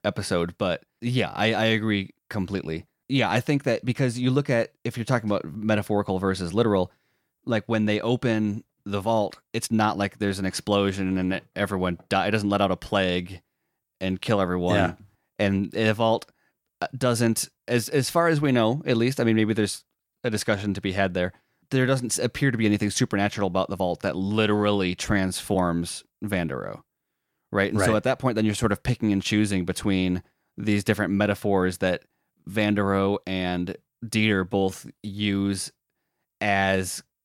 episode but yeah i i agree completely yeah i think that because you look at if you're talking about metaphorical versus literal like when they open the vault it's not like there's an explosion and everyone dies it doesn't let out a plague and kill everyone yeah. and the vault doesn't as as far as we know at least i mean maybe there's a discussion to be had there there doesn't appear to be anything supernatural about the vault that literally transforms vandero Right. And right. so at that point then you're sort of picking and choosing between these different metaphors that Van Der Rohe and Dieter both use as